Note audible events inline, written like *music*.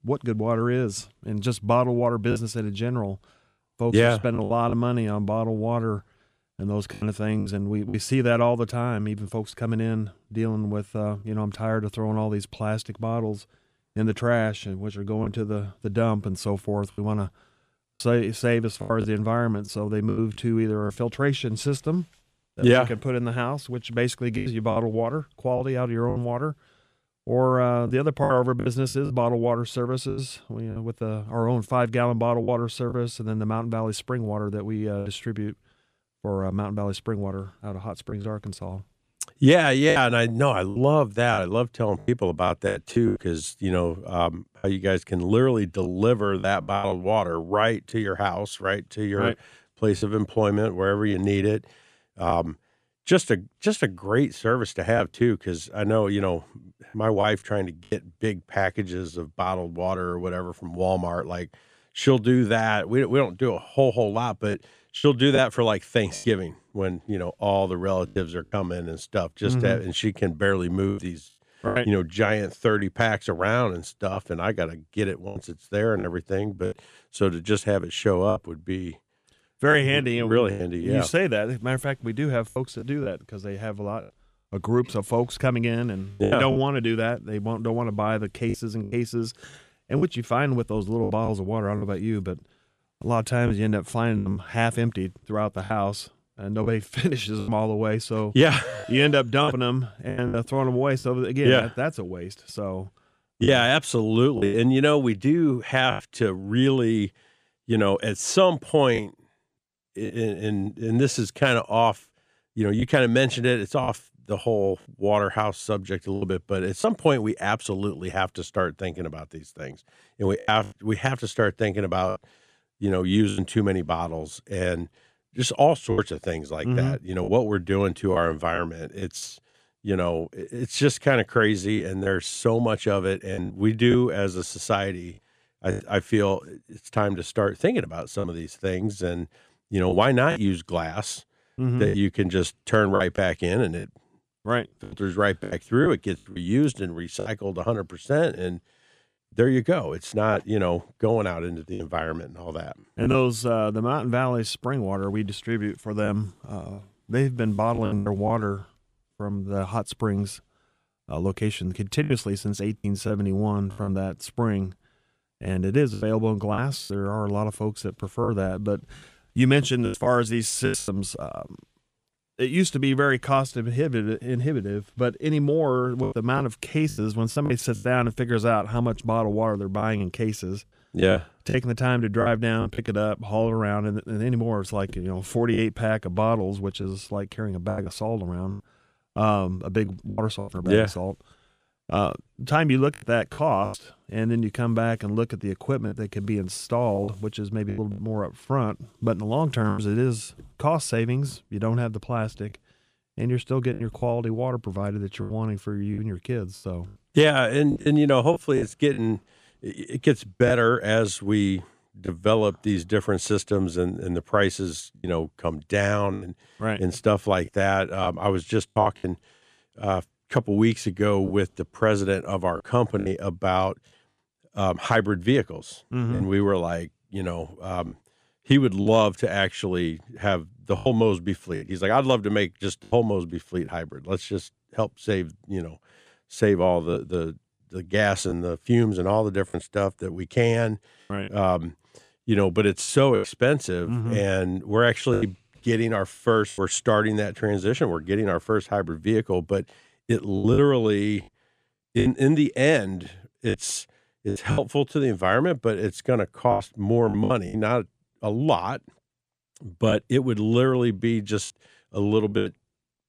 what good water is, and just bottled water business in general. Folks yeah. spend a lot of money on bottled water. And those kind of things, and we we see that all the time. Even folks coming in dealing with, uh, you know, I'm tired of throwing all these plastic bottles in the trash, and which are going to the the dump, and so forth. We want to save save as far as the environment, so they move to either a filtration system that you yeah. can put in the house, which basically gives you bottled water quality out of your own water. Or uh, the other part of our business is bottled water services. We uh, with the, our own five gallon bottled water service, and then the Mountain Valley spring water that we uh, distribute for uh, Mountain Valley Spring Water out of Hot Springs, Arkansas. Yeah, yeah, and I know I love that. I love telling people about that too cuz you know, um, how you guys can literally deliver that bottled water right to your house, right to your right. place of employment wherever you need it. Um, just a just a great service to have too cuz I know, you know, my wife trying to get big packages of bottled water or whatever from Walmart like she'll do that we, we don't do a whole whole lot but she'll do that for like thanksgiving when you know all the relatives are coming and stuff just mm-hmm. that and she can barely move these right you know giant 30 packs around and stuff and i got to get it once it's there and everything but so to just have it show up would be very handy and really, really handy yeah. you say that as a matter of fact we do have folks that do that because they have a lot of groups of folks coming in and yeah. they don't want to do that they won't, don't want to buy the cases and cases and what you find with those little bottles of water i don't know about you but a lot of times you end up finding them half empty throughout the house and nobody finishes them all the way so yeah *laughs* you end up dumping them and uh, throwing them away so again yeah. that, that's a waste so yeah absolutely and you know we do have to really you know at some point and and this is kind of off you know you kind of mentioned it it's off the whole water house subject a little bit, but at some point we absolutely have to start thinking about these things. And we have, we have to start thinking about, you know, using too many bottles and just all sorts of things like mm-hmm. that. You know, what we're doing to our environment. It's, you know, it's just kind of crazy. And there's so much of it. And we do as a society, I, I feel it's time to start thinking about some of these things and, you know, why not use glass mm-hmm. that you can just turn right back in and it, Right. Filters right back through. It gets reused and recycled 100%, and there you go. It's not, you know, going out into the environment and all that. And those, uh, the Mountain Valley spring water we distribute for them, uh, they've been bottling their water from the Hot Springs uh, location continuously since 1871 from that spring. And it is available in glass. There are a lot of folks that prefer that. But you mentioned as far as these systems, um, it used to be very cost inhibitive, but anymore with the amount of cases, when somebody sits down and figures out how much bottled water they're buying in cases, yeah, taking the time to drive down, pick it up, haul it around, and, and anymore it's like you know forty eight pack of bottles, which is like carrying a bag of salt around, um, a big water softener bag yeah. of salt. Uh, time you look at that cost, and then you come back and look at the equipment that could be installed, which is maybe a little bit more up front, but in the long terms, it is cost savings. You don't have the plastic, and you're still getting your quality water provided that you're wanting for you and your kids. So, yeah, and and you know, hopefully, it's getting it gets better as we develop these different systems, and and the prices you know come down and right. and stuff like that. Um, I was just talking. Uh, couple weeks ago with the president of our company about um, hybrid vehicles mm-hmm. and we were like you know um, he would love to actually have the whole mosby fleet he's like i'd love to make just the whole mosby fleet hybrid let's just help save you know save all the the, the gas and the fumes and all the different stuff that we can right um you know but it's so expensive mm-hmm. and we're actually getting our first we're starting that transition we're getting our first hybrid vehicle but it literally in, in the end it's it's helpful to the environment but it's going to cost more money not a lot but it would literally be just a little bit